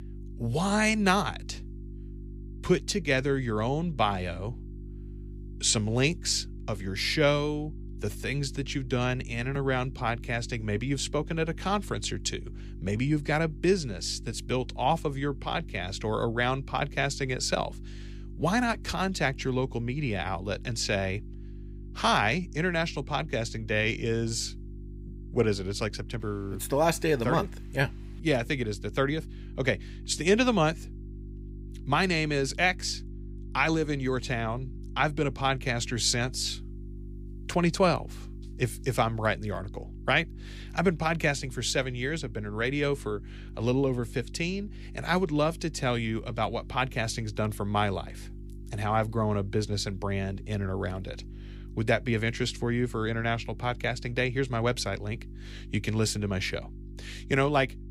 Why not put together your own bio, some links of your show, the things that you've done in and around podcasting. Maybe you've spoken at a conference or two. Maybe you've got a business that's built off of your podcast or around podcasting itself. Why not contact your local media outlet and say, Hi, International Podcasting Day is, what is it? It's like September. It's the last day of 30? the month. Yeah. Yeah, I think it is the 30th. Okay. It's the end of the month. My name is X. I live in your town. I've been a podcaster since. 2012 if if i'm writing the article right i've been podcasting for 7 years i've been in radio for a little over 15 and i would love to tell you about what podcasting has done for my life and how i've grown a business and brand in and around it would that be of interest for you for international podcasting day here's my website link you can listen to my show you know like